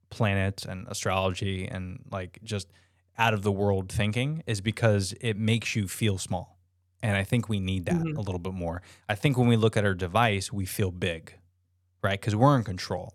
planets and astrology and like just out of the world thinking is because it makes you feel small. And I think we need that mm-hmm. a little bit more. I think when we look at our device, we feel big, right? Cause we're in control.